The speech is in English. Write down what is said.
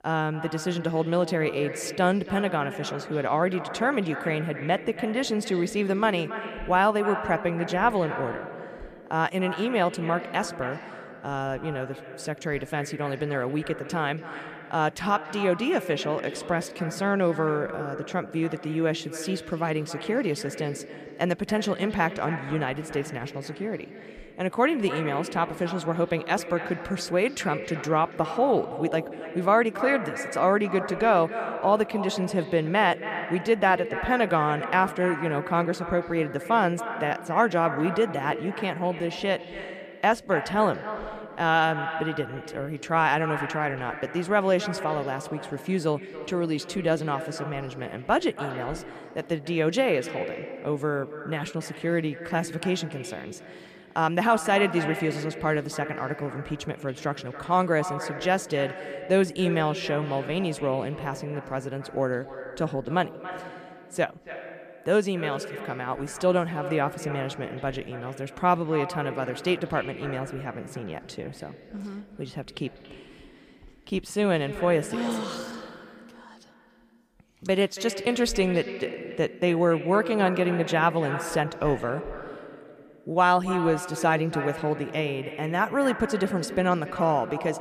um, the decision to hold military aid stunned Pentagon officials who had already determined Ukraine had met the conditions to receive the money while they were prepping the Javelin order. Uh, in an email to Mark Esper, uh, you know, the Secretary of Defense, he'd only been there a week at the time a uh, top DOD official expressed concern over uh, the Trump view that the US should cease providing security assistance and the potential impact on United States national security. And according to the emails, top officials were hoping Esper could persuade Trump to drop the hold. We like we've already cleared this. It's already good to go. All the conditions have been met. We did that at the Pentagon after, you know, Congress appropriated the funds. That's our job. We did that. You can't hold this shit. Esper tell him. Um, but he didn't, or he tried. I don't know if he tried or not. But these revelations follow last week's refusal to release two dozen Office of Management and Budget emails that the DOJ is holding over national security classification concerns. Um, the House cited these refusals as part of the second article of impeachment for obstruction of Congress and suggested those emails show Mulvaney's role in passing the president's order to hold the money. So. Those emails have come out. We still don't have the Office of Management and Budget emails. There's probably a ton of other State Department emails we haven't seen yet, too. So mm-hmm. we just have to keep keep suing and FOIA suits. Oh, God. But it's just interesting that, that they were working on getting the javelin sent over while he was deciding to withhold the aid and that really puts a different spin on the call because